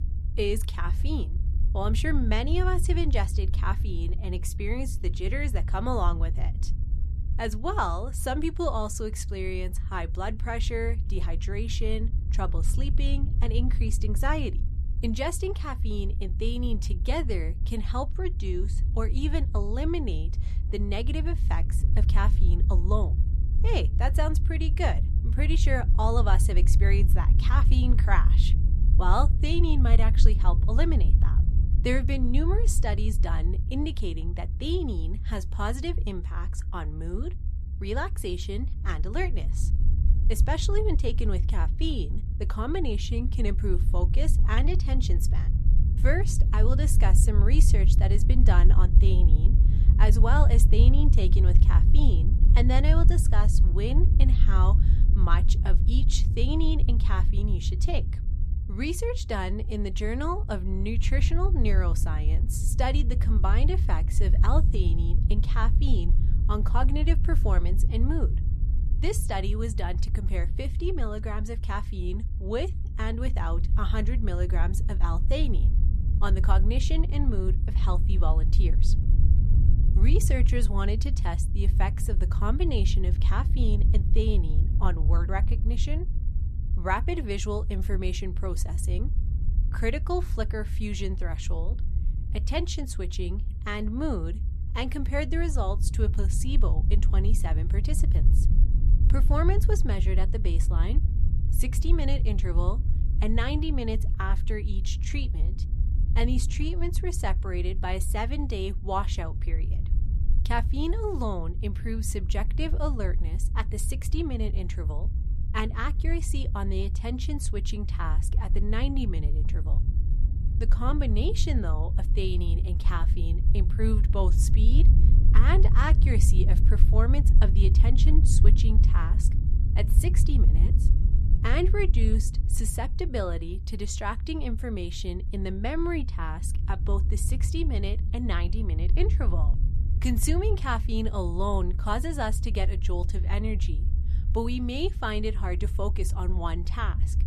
is caffeine. Well, I'm sure many of us have ingested caffeine and experienced the jitters that come along with it. As well, some people also experience high blood pressure, dehydration, trouble sleeping, and increased anxiety. Ingesting caffeine and theanine together can help reduce or even eliminate the negative effects of caffeine alone. Hey, that sounds pretty good. I'm pretty sure all of us have experienced that caffeine crash. Well, theanine might actually help eliminate that. There have been numerous studies done indicating that theanine has positive impacts on mood, relaxation, and alertness. Especially when taken with caffeine, the combination can improve focus and attention span. First, I will discuss some research that has been done on theanine, as well as theanine taken with caffeine, and then I will discuss when and how much of each theanine and caffeine you should take. Research done in the Journal of Nutritional Neuroscience studied the combined effects of L theanine and caffeine on cognitive performance and mood. This study was done to compare 50 milligrams of caffeine with and without 100 milligrams of theanine on the cognition and mood of healthy volunteers. Researchers wanted to test the effects of the combination of caffeine and theanine on word recognition, rapid visual information processing, critical flicker fusion threshold, attention switching, and mood, and compared the results to a placebo in 27 participants. Performance was measured at the baseline, 60 minute interval, and 90 minutes after each treatment, and these treatments were separated by a 7 day washout period. Caffeine alone improved subjective alertness at the 60 minute interval and accuracy on the attention switching task at the 90 minute interval. The combination, though, of theanine and caffeine improved both speed. And accuracy of performance of the attention switching task at 60 minutes and reduced susceptibility to distracting information in the memory task at both the 60 minute and 90 minute interval. Consuming caffeine alone causes us to get a jolt of energy, but we may find it hard to focus on one task.